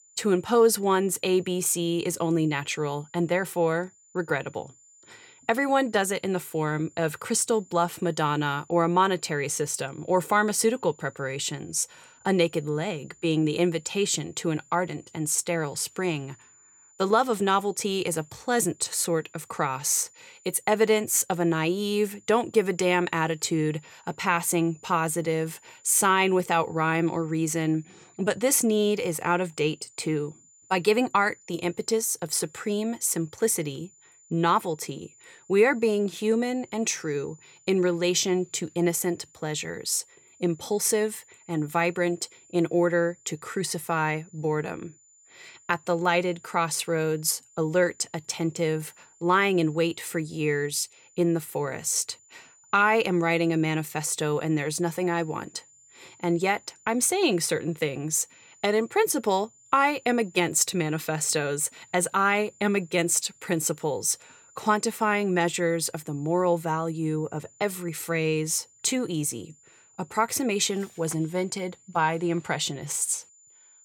To impose one's ABC is only natural and therefore regrettable. Everyone does it in the form of crystal bluff Madonna or a monetary system or pharmaceutical preparations, a naked leg being the invitation to an ardent and sterile spring. The love of novelty is a pleasant sort of cross. It's evidence of a naive, don't give a damn attitude, a passing positive sign without rhyme or reason. But this need is out of date, too. By giving art the impetus of supreme simplicity, novelty, we are being human and true in relation to innocent pleasures, impulsive and vibrant in order to crucify boredom. At the lighted crossroads, alert, attentive, lying in wait for years in the forest. I am writing a manifesto and there's nothing I want. And yet I'm saying certain things. And in principle, I am against manifestos as I am against principles. Quantifying measures of the moral value of every phrase, too easy. Approximation was invented by the Impressionists.